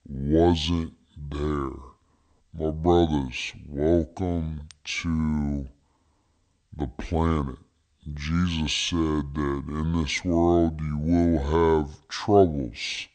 wasn't there. My brothers, welcome to the planet. Jesus said that in this world, you will have troubles,